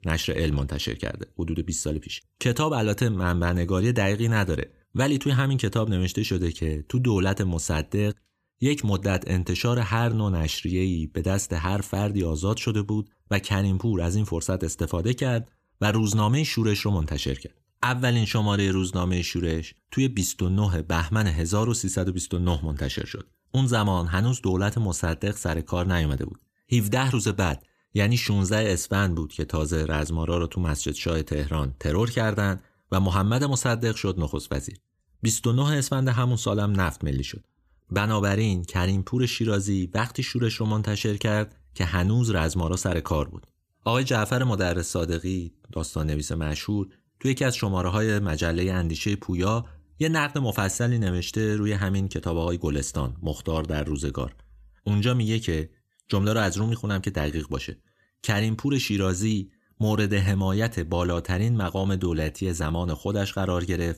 نشر علم منتشر کرده حدود 20 سال پیش کتاب البته منبع نگاری دقیقی نداره ولی توی همین کتاب نوشته شده که تو دولت مصدق یک مدت انتشار هر نوع نشریه‌ای به دست هر فردی آزاد شده بود و کنیمپور از این فرصت استفاده کرد و روزنامه شورش رو منتشر کرد اولین شماره روزنامه شورش توی 29 بهمن 1329 منتشر شد. اون زمان هنوز دولت مصدق سر کار نیامده بود. 17 روز بعد یعنی 16 اسفند بود که تازه رزمارا رو تو مسجد شاه تهران ترور کردند و محمد مصدق شد نخست وزیر. 29 اسفند همون سالم نفت ملی شد. بنابراین کریم پور شیرازی وقتی شورش رو منتشر کرد که هنوز رزمارا سر کار بود. آقای جعفر مدرس صادقی داستان نویس مشهور تو یکی از شماره های مجله اندیشه پویا یه نقد مفصلی نوشته روی همین کتاب آقای گلستان مختار در روزگار اونجا میگه که جمله رو از رو میخونم که دقیق باشه کریم پور شیرازی مورد حمایت بالاترین مقام دولتی زمان خودش قرار